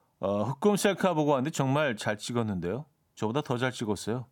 어, 흑곰 셀카 보고 왔는데 정말 잘 찍었는데요. 저보다 더잘 찍었어요.